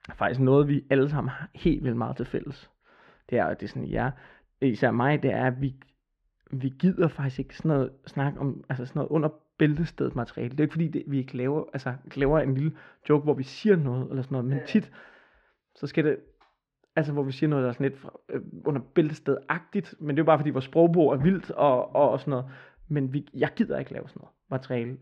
faktisk noget, vi alle sammen har helt vildt meget til fælles. Det er, og det er sådan, ja, især mig, det er, at vi, vi gider faktisk ikke sådan noget snak om, altså sådan noget under billedsted materiale. Det er jo ikke fordi, det, vi ikke laver, altså, laver en lille joke, hvor vi siger noget, eller sådan noget, men tit, så skal det, altså hvor vi siger noget, der er sådan fra, agtigt men det er jo bare fordi, vores sprogbrug er vildt, og, og, og sådan noget, men vi, jeg gider ikke lave sådan noget. Materiale.